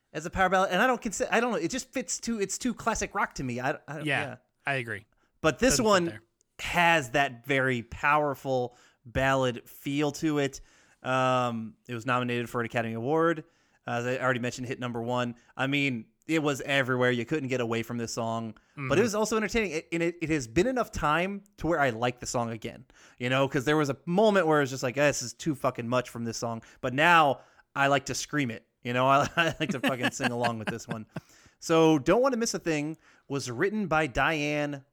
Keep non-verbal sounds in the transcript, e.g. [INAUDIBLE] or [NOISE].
As a power ballad, and I don't consider, I don't know, it just fits too, it's too classic rock to me. I, I, yeah, yeah, I agree. But this Doesn't one has that very powerful ballad feel to it. Um It was nominated for an Academy Award, uh, as I already mentioned, hit number one. I mean, it was everywhere, you couldn't get away from this song. Mm-hmm. But it was also entertaining, it, and it, it has been enough time to where I like the song again. You know, because there was a moment where I was just like, oh, this is too fucking much from this song. But now, I like to scream it. You know, I like to fucking [LAUGHS] sing along with this one. So, don't want to miss a thing. Was written by Diane